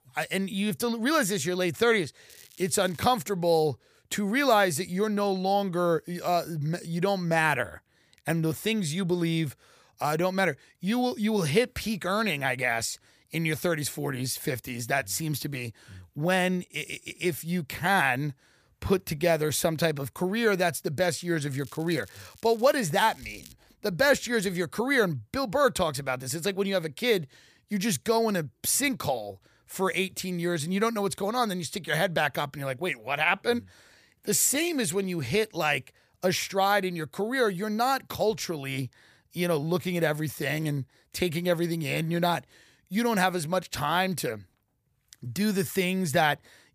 I, and you have to realize this your late 30s. It's uncomfortable to realize that you're no longer, uh, you don't matter. And the things you believe, I uh, don't matter. You will you will hit peak earning, I guess, in your thirties, forties, fifties. That seems to be when, if you can, put together some type of career. That's the best years of your career. But what does that mean? The best years of your career. And Bill Burr talks about this. It's like when you have a kid, you just go in a sinkhole for eighteen years and you don't know what's going on. Then you stick your head back up and you're like, wait, what happened? Mm-hmm. The same as when you hit like a stride in your career, you're not culturally you know looking at everything and taking everything in you're not you don't have as much time to do the things that